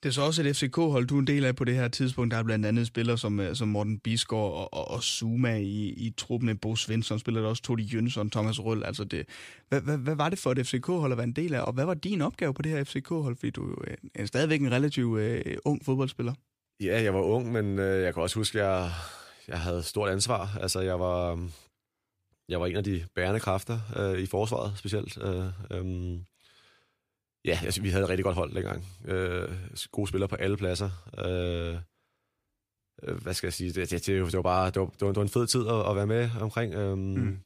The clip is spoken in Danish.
Det er så også et FCK-hold, du er en del af på det her tidspunkt, der er blandt andet spillere som, som Morten Bisgaard og, og, og Zuma i, i truppen. Bo Svensson spiller der også Todi Jønsson, Thomas Røll altså det, hvad, hvad, hvad var det for et FCK-hold at være en del af og hvad var din opgave på det her FCK-hold fordi du er jo en, en stadigvæk en relativ uh, ung fodboldspiller Ja, jeg var ung, men uh, jeg kan også huske at jeg, jeg havde stort ansvar altså, jeg, var, jeg var en af de bærende kræfter uh, i forsvaret, specielt uh, um. Ja, jeg synes, vi havde et rigtig godt hold dengang. gang. Øh, gode spillere på alle pladser. Øh, hvad skal jeg sige? Det, det, det, det var, bare, det var, det, var, en fed tid at, være med omkring.